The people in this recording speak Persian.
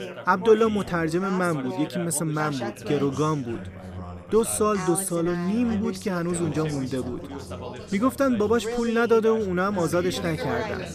عبدالله مترجم من بود یکی مثل من بود گروگان بود دو سال دو سال و نیم بود که هنوز اونجا مونده بود میگفتند باباش پول نداده و اونم آزادش نکردند